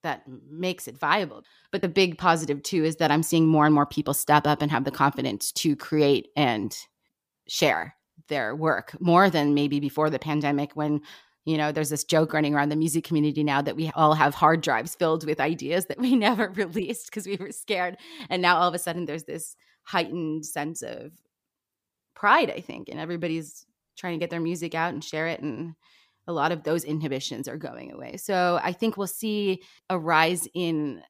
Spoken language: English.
that makes it viable but the big positive too is that i'm seeing more and more people step up and have the confidence to create and share their work more than maybe before the pandemic when you know there's this joke running around the music community now that we all have hard drives filled with ideas that we never released because we were scared and now all of a sudden there's this heightened sense of pride i think and everybody's trying to get their music out and share it and a lot of those inhibitions are going away. So I think we'll see a rise in